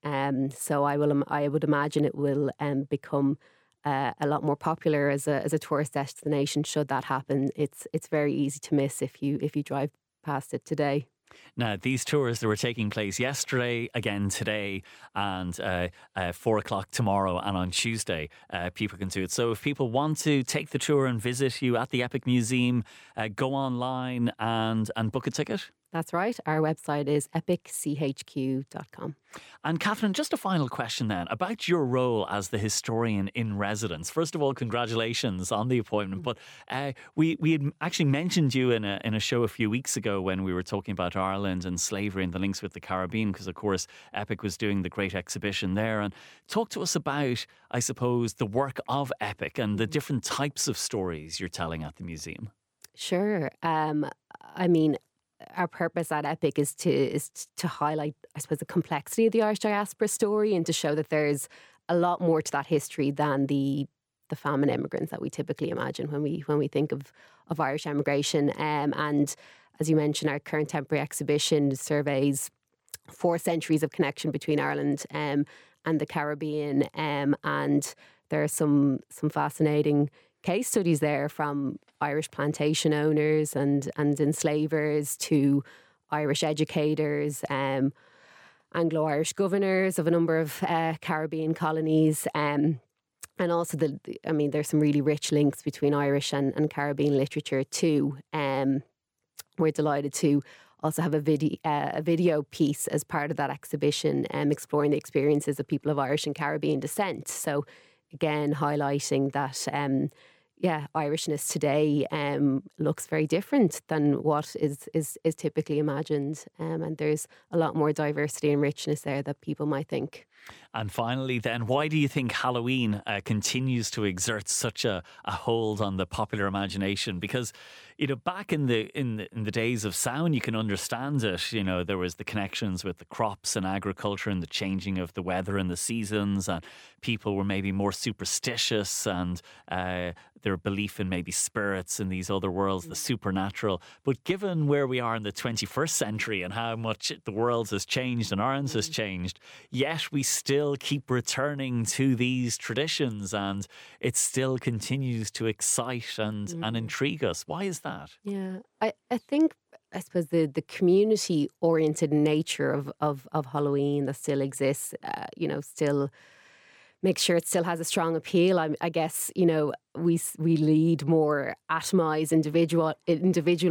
Um, so, I, will, I would imagine it will um, become uh, a lot more popular as a, as a tourist destination should that happen. It's, it's very easy to miss if you, if you drive past it today. Now, these tours that were taking place yesterday, again today, and uh, uh, four o'clock tomorrow and on Tuesday, uh, people can do it. So, if people want to take the tour and visit you at the Epic Museum, uh, go online and, and book a ticket. That's right. Our website is epicchq.com. And Catherine, just a final question then about your role as the historian in residence. First of all, congratulations on the appointment. Mm-hmm. But uh, we, we had actually mentioned you in a, in a show a few weeks ago when we were talking about Ireland and slavery and the links with the Caribbean, because of course Epic was doing the great exhibition there. And talk to us about, I suppose, the work of Epic and the different types of stories you're telling at the museum. Sure. Um, I mean, our purpose at Epic is to is to highlight, I suppose, the complexity of the Irish diaspora story, and to show that there is a lot more to that history than the the famine immigrants that we typically imagine when we when we think of, of Irish emigration. Um, and as you mentioned, our current temporary exhibition surveys four centuries of connection between Ireland um, and the Caribbean, um, and there are some some fascinating case studies there from irish plantation owners and, and enslavers to irish educators um anglo irish governors of a number of uh, caribbean colonies um, and also the, the i mean there's some really rich links between irish and, and caribbean literature too um, we're delighted to also have a video uh, a video piece as part of that exhibition um, exploring the experiences of people of irish and caribbean descent so again highlighting that um yeah, Irishness today um, looks very different than what is is, is typically imagined, um, and there's a lot more diversity and richness there that people might think. And finally, then, why do you think Halloween uh, continues to exert such a, a hold on the popular imagination? Because you know, back in the, in the in the days of sound, you can understand it. You know, there was the connections with the crops and agriculture and the changing of the weather and the seasons, and people were maybe more superstitious and. Uh, their belief in maybe spirits in these other worlds, mm-hmm. the supernatural. But given where we are in the twenty first century and how much the world has changed and ours mm-hmm. has changed, yet we still keep returning to these traditions, and it still continues to excite and mm-hmm. and intrigue us. Why is that? Yeah, I, I think I suppose the the community oriented nature of of of Halloween that still exists, uh, you know, still make sure it still has a strong appeal. I, I guess, you know, we, we lead more atomized individual